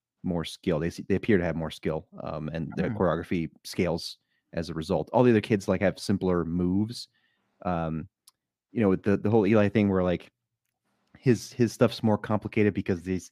more skill they, see, they appear to have more skill um and their mm-hmm. choreography scales as a result all the other kids like have simpler moves um you know the, the whole eli thing where like his his stuff's more complicated because these